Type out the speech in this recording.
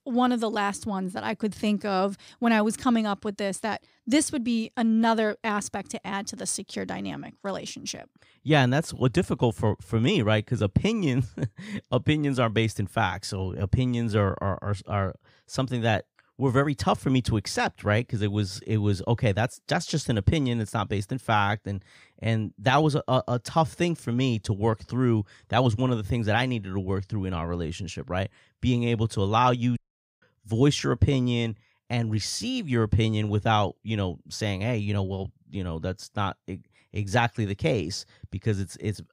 one of the last ones that i could think of when i was coming up with this that this would be another aspect to add to the secure dynamic relationship. Yeah, and that's what difficult for, for me, right because opinions opinions are based in facts. so opinions are, are, are, are something that were very tough for me to accept right because it was it was okay that's that's just an opinion it's not based in fact and and that was a, a tough thing for me to work through. That was one of the things that I needed to work through in our relationship right Being able to allow you voice your opinion. And receive your opinion without, you know, saying, "Hey, you know, well, you know, that's not I- exactly the case." Because it's, it's,